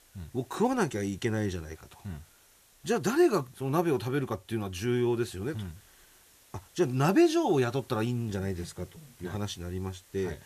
を食わなきゃいけないじゃないかと。うん、じゃあ誰がその鍋を食べるかっていうのは重要ですよね、うん、と。あじゃあ鍋嬢を雇ったらいいんじゃないですかという話になりまして